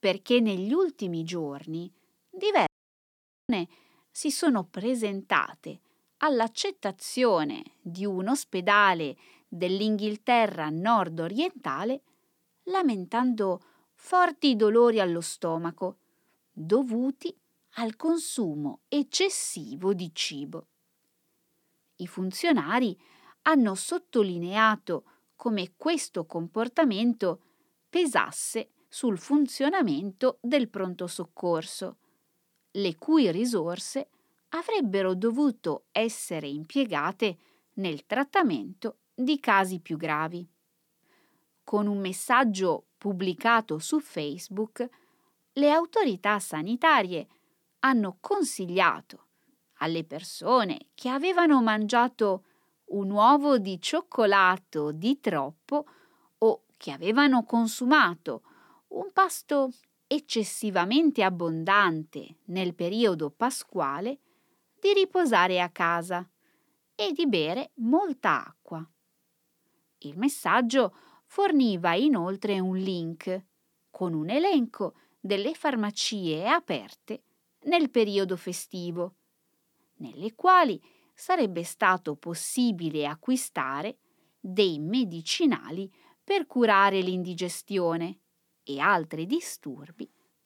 perché negli ultimi giorni diverse persone si sono presentate all'accettazione di un ospedale dell'Inghilterra nord orientale lamentando forti dolori allo stomaco dovuti al consumo eccessivo di cibo. I funzionari hanno sottolineato come questo comportamento pesasse sul funzionamento del pronto soccorso, le cui risorse avrebbero dovuto essere impiegate nel trattamento di casi più gravi. Con un messaggio pubblicato su Facebook, le autorità sanitarie hanno consigliato alle persone che avevano mangiato un uovo di cioccolato di troppo o che avevano consumato un pasto eccessivamente abbondante nel periodo pasquale, di riposare a casa e di bere molta acqua. Il messaggio forniva inoltre un link con un elenco delle farmacie aperte nel periodo festivo nelle quali sarebbe stato possibile acquistare dei medicinali per curare l'indigestione e altri disturbi